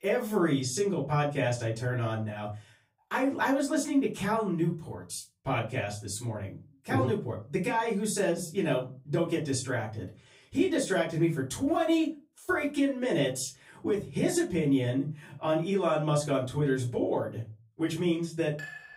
every single podcast i turn on now i i was listening to cal newport's podcast this morning cal mm-hmm. newport the guy who says you know don't get distracted he distracted me for 20 freaking minutes with his opinion on elon musk on twitter's board which means that